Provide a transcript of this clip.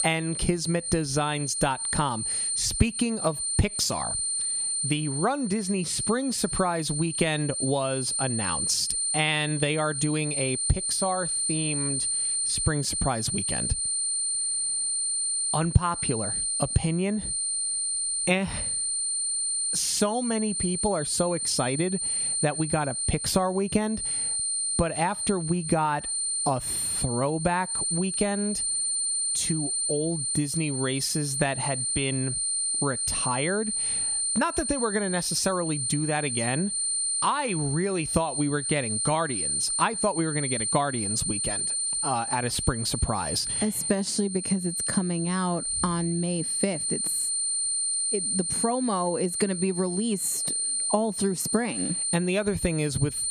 and kismet designs.com. Speaking of Pixar, the Run Disney Spring Surprise Weekend was announced, and they are doing a Pixar themed Spring Surprise Weekend unpopular opinion eh so many people are so excited that we got a Pixar weekend but after we got a throwback weekend to old Disney races that had been retired not that they were going to necessarily do that again i really thought we were getting guardians i thought we were going to get a guardians weekend uh, at a spring surprise especially because it's coming out on may 5th it's it, the promo is going to be released all through spring and the other thing is with